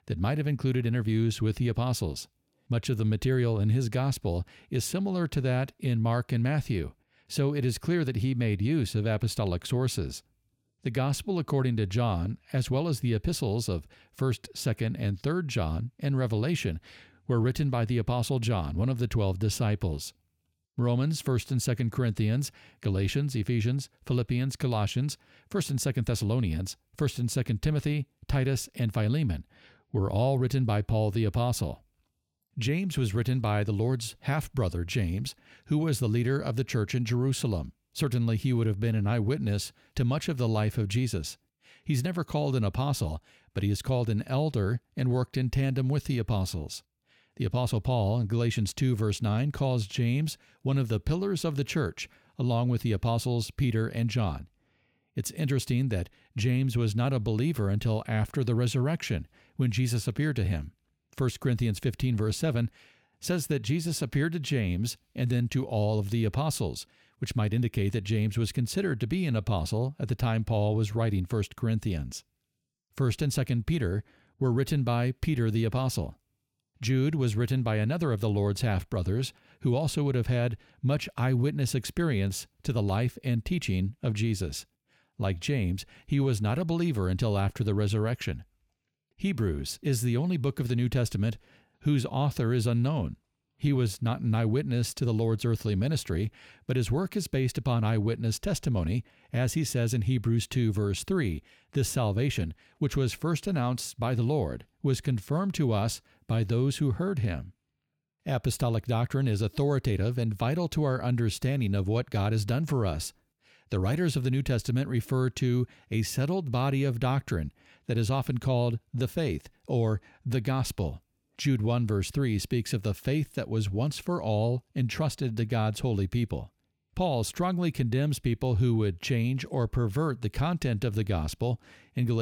that might have included interviews with the apostles. Much of the material in his gospel is similar to that in Mark and Matthew. So it is clear that he made use of apostolic sources. The Gospel according to John, as well as the epistles of 1st, 2nd, and 3rd John, and Revelation, were written by the Apostle John, one of the twelve disciples. Romans, 1st and 2nd Corinthians, Galatians, Ephesians, Philippians, Colossians, 1st and 2nd Thessalonians, 1st and 2nd Timothy, Titus, and Philemon were all written by Paul the Apostle. James was written by the Lord's half brother James, who was the leader of the church in Jerusalem. Certainly he would have been an eyewitness to much of the life of Jesus. He's never called an apostle, but he is called an elder and worked in tandem with the apostles. The apostle Paul in Galatians two verse nine calls James one of the pillars of the church, along with the apostles Peter and John. It's interesting that James was not a believer until after the resurrection, when Jesus appeared to him. 1 Corinthians 15, verse 7, says that Jesus appeared to James and then to all of the apostles, which might indicate that James was considered to be an apostle at the time Paul was writing 1 Corinthians. First and Second Peter were written by Peter the Apostle. Jude was written by another of the Lord's half brothers, who also would have had much eyewitness experience to the life and teaching of Jesus. Like James, he was not a believer until after the resurrection. Hebrews is the only book of the New Testament whose author is unknown. He was not an eyewitness to the Lord's earthly ministry, but his work is based upon eyewitness testimony, as he says in Hebrews 2 verse 3 this salvation, which was first announced by the Lord, was confirmed to us by those who heard him. Apostolic doctrine is authoritative and vital to our understanding of what God has done for us. The writers of the New Testament refer to a settled body of doctrine that is often called the faith or the gospel. Jude 1 verse 3 speaks of the faith that was once for all entrusted to God's holy people. Paul strongly condemns people who would change or pervert the content of the gospel in